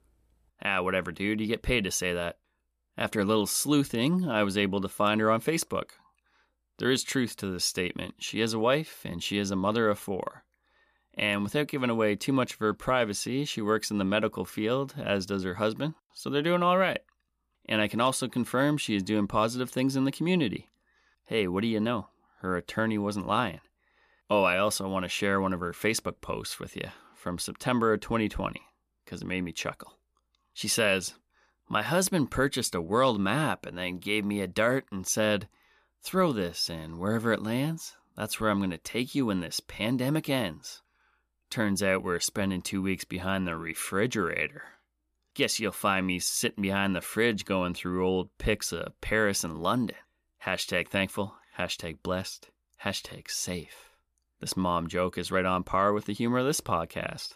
Ah, whatever, dude, you get paid to say that. After a little sleuthing, I was able to find her on Facebook. There is truth to this statement. She is a wife, and she is a mother of four. And without giving away too much of her privacy, she works in the medical field, as does her husband, so they're doing all right and i can also confirm she is doing positive things in the community hey what do you know her attorney wasn't lying oh i also want to share one of her facebook posts with you from september of 2020 cuz it made me chuckle she says my husband purchased a world map and then gave me a dart and said throw this and wherever it lands that's where i'm going to take you when this pandemic ends turns out we're spending two weeks behind the refrigerator Guess you'll find me sitting behind the fridge going through old pics of Paris and London. Hashtag thankful, hashtag blessed, hashtag safe. This mom joke is right on par with the humor of this podcast.